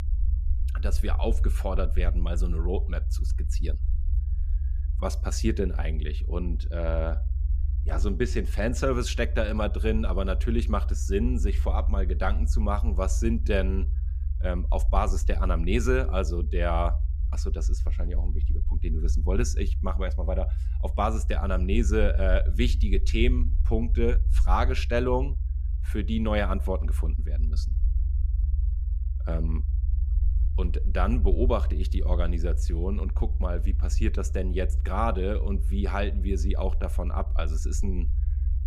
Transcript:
dass wir aufgefordert werden, mal so eine Roadmap zu skizzieren. Was passiert denn eigentlich? Und äh, ja, so ein bisschen Fanservice steckt da immer drin, aber natürlich macht es Sinn, sich vorab mal Gedanken zu machen, was sind denn ähm, auf Basis der Anamnese, also der, achso, das ist wahrscheinlich auch ein wichtiger Punkt, den du wissen wolltest, ich mache erst mal erstmal weiter, auf Basis der Anamnese äh, wichtige Themenpunkte, Fragestellungen, für die neue Antworten gefunden werden müssen. Ähm, und dann beobachte ich die Organisation und gucke mal, wie passiert das denn jetzt gerade und wie halten wir sie auch davon ab. Also, es ist ein,